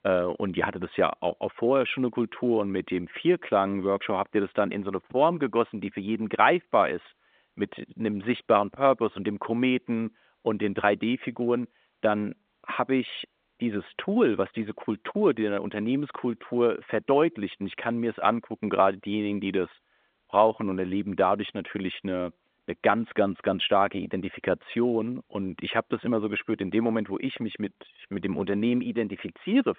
und ihr hatte das ja auch vorher schon eine Kultur und mit dem Vierklang-Workshop habt ihr das dann in so eine Form gegossen, die für jeden greifbar ist, mit einem sichtbaren Purpose und dem Kometen und den 3D-Figuren, dann habe ich dieses Tool, was diese Kultur, die der Unternehmenskultur verdeutlicht, und ich kann mir es angucken. Gerade diejenigen, die das brauchen und erleben dadurch natürlich eine eine ganz, ganz, ganz starke Identifikation. Und ich habe das immer so gespürt, in dem Moment, wo ich mich mit, mit dem Unternehmen identifiziere,